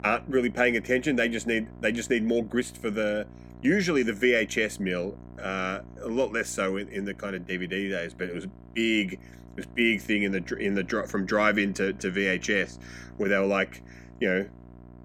aren't really paying attention. They just need they just need more grist for the usually the VHS mill. Uh, a lot less so in, in the kind of DVD days, but it was big. It was big thing in the in the drop from drive in to, to VHS, where they were like, you know,